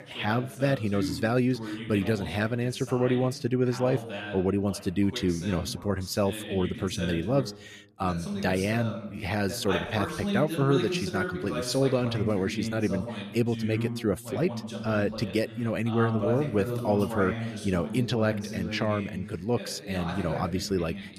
have that. He knows his values, but he doesn't have an answer for what he wants to do with his life or what he wants to do to, you know, support himself or the person that he loves. Um, Diane has sort of a path picked out for her that she's not completely sold on to the point where she's not even able to make it through a flight. Uh, to get, you know, anywhere in the world with all of her, you know, intellect and charm and good looks. And, you know, obviously like